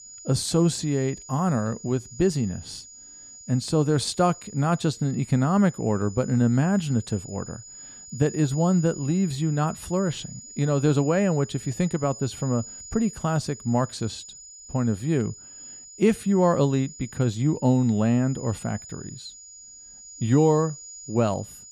associate honor with busyness. And so they're stuck not just in an economic order, but in an imaginative order that is one that leaves you not flourishing. You know, there's a way in which, if you think about this from a pretty classic Marxist point of view, if you are elite because you own land or factories, your wealth